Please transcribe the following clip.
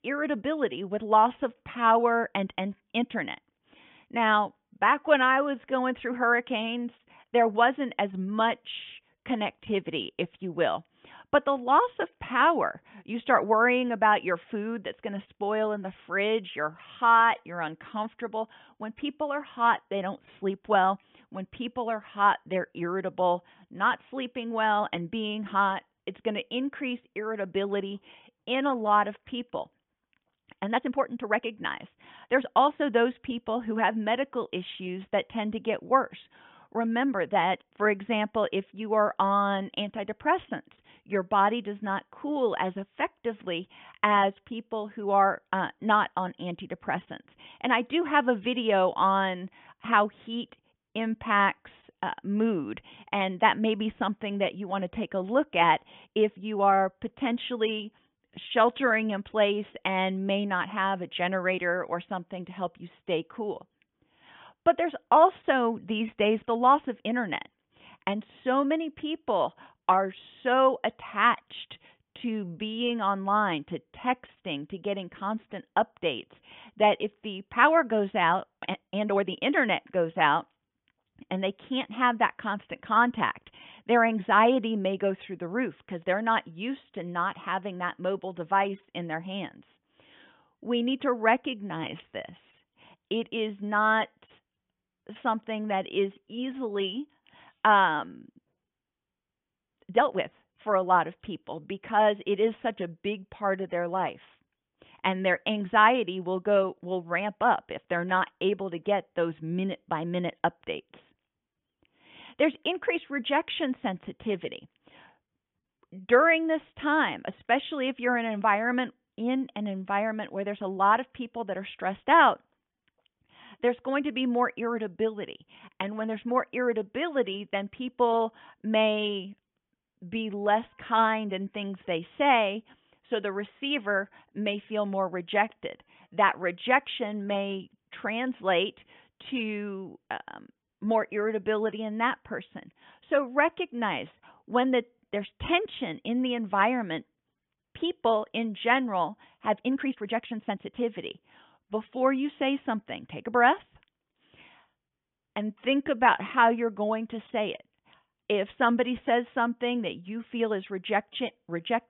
irritability with loss of power and, and internet. Now, back when I was going through hurricanes, there wasn't as much connectivity, if you will. But the loss of power, you start worrying about your food that's going to spoil in the fridge. You're hot, you're uncomfortable. When people are hot, they don't sleep well. When people are hot, they're irritable. Not sleeping well and being hot, it's going to increase irritability in a lot of people. And that's important to recognize. There's also those people who have medical issues that tend to get worse. Remember that, for example, if you are on antidepressants, your body does not cool as effectively as people who are uh, not on antidepressants. And I do have a video on how heat impacts uh, mood, and that may be something that you want to take a look at if you are potentially sheltering in place and may not have a generator or something to help you stay cool but there's also these days the loss of internet and so many people are so attached to being online to texting to getting constant updates that if the power goes out and, and or the internet goes out and they can't have that constant contact their anxiety may go through the roof cuz they're not used to not having that mobile device in their hands we need to recognize this it is not something that is easily um, dealt with for a lot of people because it is such a big part of their life and their anxiety will go will ramp up if they're not able to get those minute by minute updates there's increased rejection sensitivity during this time especially if you're in an environment in an environment where there's a lot of people that are stressed out there's going to be more irritability, and when there's more irritability, then people may be less kind in things they say, so the receiver may feel more rejected. That rejection may translate to um, more irritability in that person. So, recognize when the, there's tension in the environment, people in general have increased rejection sensitivity. Before you say something, take a breath and think about how you're going to say it. If somebody says something that you feel is rejection